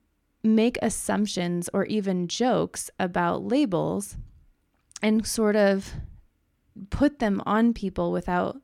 make assumptions or even jokes about labels and sort of. Put them on people without